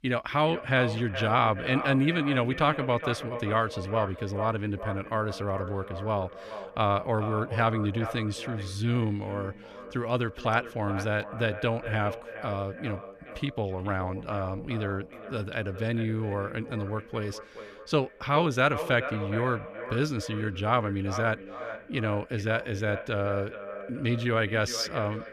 you know how has your job and and even you know we talk about this with the arts as well because a lot of independent artists are out of work as well uh or we're having to do things through Zoom or through other platforms that that don't have uh you know people around um either at a venue or in the workplace so how has that affected your business or your job i mean is that you know is that is that uh made you i guess